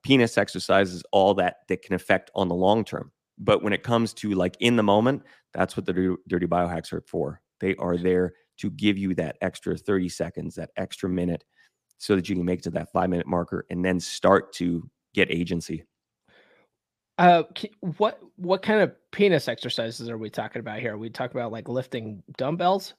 penis exercises—all that that can affect on the long term. But when it comes to like in the moment, that's what the dirty biohacks are for. They are there to give you that extra thirty seconds, that extra minute, so that you can make it to that five-minute marker and then start to get agency. Uh, what what kind of penis exercises are we talking about here? We talk about like lifting dumbbells.